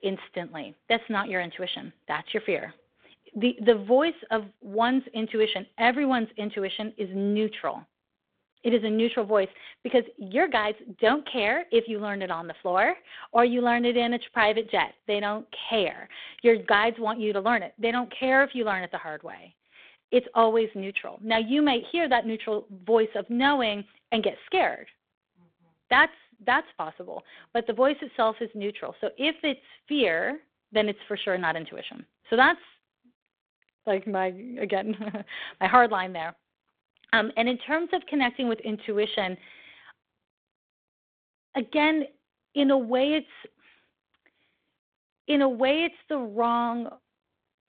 instantly that's not your intuition that's your fear the, the voice of one's intuition everyone's intuition is neutral it is a neutral voice because your guides don't care if you learn it on the floor or you learn it in a private jet. They don't care. Your guides want you to learn it. They don't care if you learn it the hard way. It's always neutral. Now you might hear that neutral voice of knowing and get scared. That's that's possible. But the voice itself is neutral. So if it's fear, then it's for sure not intuition. So that's like my again, my hard line there. Um, and in terms of connecting with intuition, again, in a way, it's in a way, it's the wrong